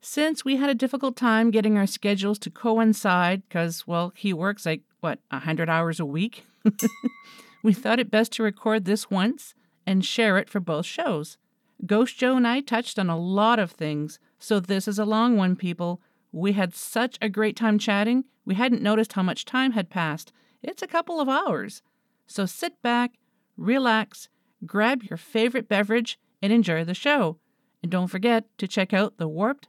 Since we had a difficult time getting our schedules to coincide, because, well, he works like, what, 100 hours a week? we thought it best to record this once and share it for both shows. Ghost Joe and I touched on a lot of things, so this is a long one, people. We had such a great time chatting, we hadn't noticed how much time had passed. It's a couple of hours. So sit back. Relax, grab your favorite beverage, and enjoy the show. And don't forget to check out the Warped